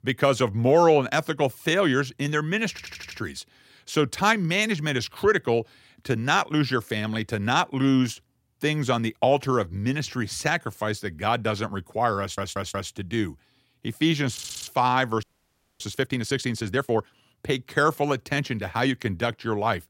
because of moral and ethical failures in their ministries. So time management is critical to not lose your family, to not lose things on the altar of ministry sacrifice that God doesn't require us to do ephesians 5 verses 15 to 16 says therefore pay careful attention to how you conduct your life